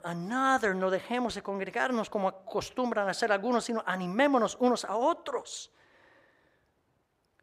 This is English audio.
another. No dejemos de congregarnos, como acostumbran hacer algunos, sino animémonos unos a otros.